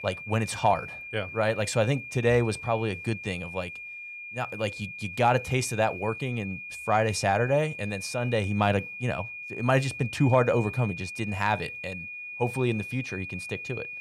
like when it's hard yeah. right like so i think today was probably a good thing of like now like you, you got a taste of that working and friday saturday and then sunday he might have you know it might have just been too hard to overcome he just didn't have it and hopefully in the future he can stick to it